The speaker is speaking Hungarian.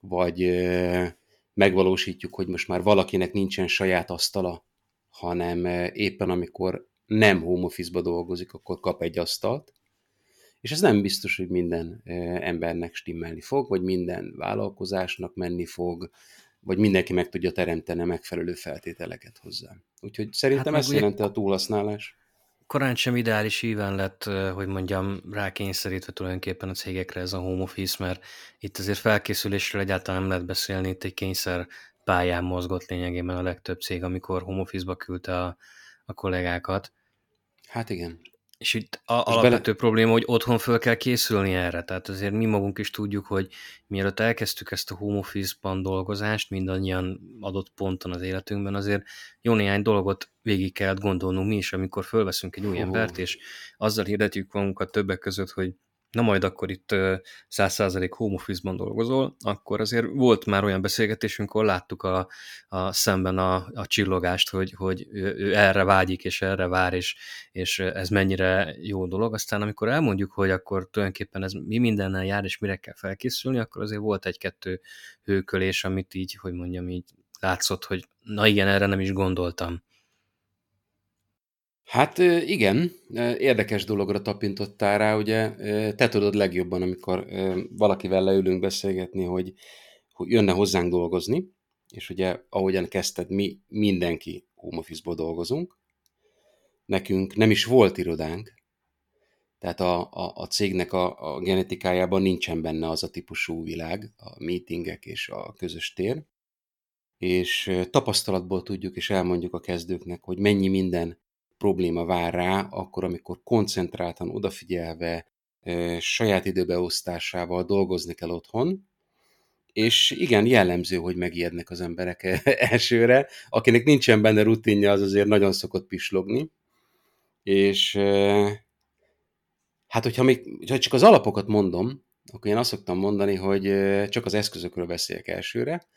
vagy megvalósítjuk, hogy most már valakinek nincsen saját asztala, hanem éppen amikor nem homofizba dolgozik, akkor kap egy asztalt. És ez nem biztos, hogy minden embernek stimmelni fog, vagy minden vállalkozásnak menni fog, vagy mindenki meg tudja teremteni megfelelő feltételeket hozzá. Úgyhogy szerintem hát ez jelenti a túlasználás. Korán sem ideális híven lett, hogy mondjam, rákényszerítve tulajdonképpen a cégekre ez a home office, mert itt azért felkészülésről egyáltalán nem lehet beszélni, itt egy kényszer pályán mozgott lényegében a legtöbb cég, amikor home office-ba küldte a, a kollégákat. Hát igen. És itt az alapvető probléma, hogy otthon fel kell készülni erre, tehát azért mi magunk is tudjuk, hogy mielőtt elkezdtük ezt a home dolgozást, mindannyian adott ponton az életünkben, azért jó néhány dolgot végig kellett gondolnunk mi is, amikor fölveszünk egy oh, új embert, és azzal hirdetjük magunkat többek között, hogy... Na majd akkor itt százszerzelően ban dolgozol, akkor azért volt már olyan beszélgetésünk, amikor láttuk a, a szemben a, a csillogást, hogy, hogy ő, ő erre vágyik és erre vár, és, és ez mennyire jó dolog. Aztán amikor elmondjuk, hogy akkor tulajdonképpen ez mi mindennel jár, és mire kell felkészülni, akkor azért volt egy-kettő hőkölés, amit így, hogy mondjam így látszott, hogy na igen, erre nem is gondoltam. Hát igen, érdekes dologra tapintottál rá. Ugye, te tudod legjobban, amikor valakivel leülünk beszélgetni, hogy jönne hozzánk dolgozni, és ugye, ahogyan kezdted, mi mindenki homofisból dolgozunk. Nekünk nem is volt irodánk. Tehát a, a, a cégnek a, a genetikájában nincsen benne az a típusú világ, a meetingek és a közös tér. És tapasztalatból tudjuk, és elmondjuk a kezdőknek, hogy mennyi minden Probléma vár rá, akkor, amikor koncentráltan, odafigyelve, saját időbeosztásával dolgozni kell otthon. És igen, jellemző, hogy megijednek az emberek elsőre. Akinek nincsen benne rutinja, az azért nagyon szokott pislogni. És hát, hogyha még, csak az alapokat mondom, akkor én azt szoktam mondani, hogy csak az eszközökről beszéljek elsőre,